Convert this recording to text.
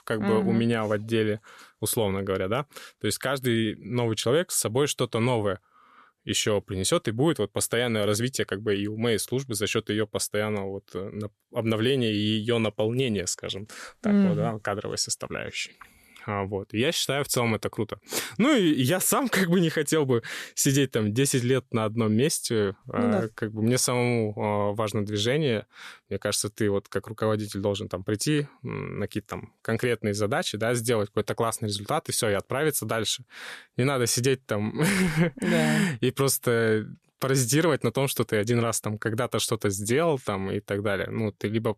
как mm-hmm. бы, у меня в отделе, условно говоря, да, то есть каждый новый человек с собой что-то новое еще принесет и будет вот постоянное развитие, как бы, и у моей службы за счет ее постоянного вот обновления и ее наполнения, скажем так, mm-hmm. вот, да, кадровой составляющей вот я считаю в целом это круто ну и я сам как бы не хотел бы сидеть там 10 лет на одном месте да. как бы, мне самому важно движение мне кажется ты вот как руководитель должен там прийти на какие-то там конкретные задачи да сделать какой-то классный результат и все и отправиться дальше не надо сидеть там и просто паразитировать на том что ты один раз там когда-то что-то сделал там и так далее ну ты либо